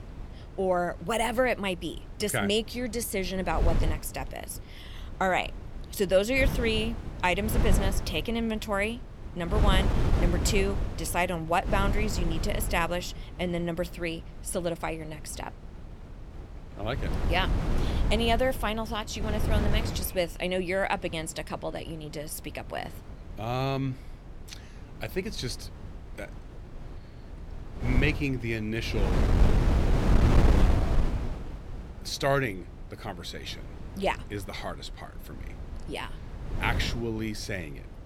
or whatever it might be. Just okay. make your decision about what the next step is. All right. So those are your 3 items of business: take an inventory, number 1, number 2, decide on what boundaries you need to establish, and then number 3, solidify your next step. I like it. Yeah. Any other final thoughts you want to throw in the mix just with I know you're up against a couple that you need to speak up with. Um I think it's just that making the initial um starting the conversation. Yeah. is the hardest part for me. Yeah. Actually saying it.